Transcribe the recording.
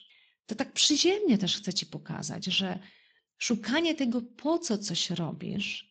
to tak przyziemnie też chcę ci pokazać, że szukanie tego, po co coś robisz,